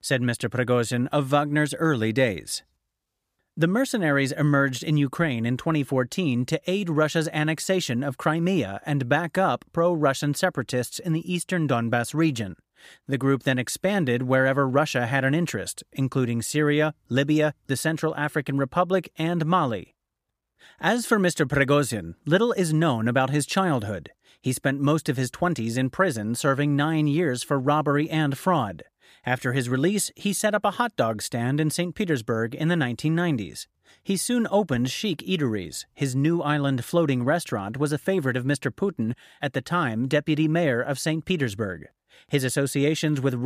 said Mr. Prigozhin of Wagner's early days. The mercenaries emerged in Ukraine in 2014 to aid Russia's annexation of Crimea and back up pro Russian separatists in the eastern Donbass region. The group then expanded wherever Russia had an interest, including Syria, Libya, the Central African Republic, and Mali. As for Mr. Pregozhin, little is known about his childhood. He spent most of his twenties in prison, serving nine years for robbery and fraud. After his release, he set up a hot dog stand in saint Petersburg in the nineteen nineties. He soon opened chic eateries. His New Island floating restaurant was a favorite of mister Putin, at the time deputy mayor of saint Petersburg. His associations with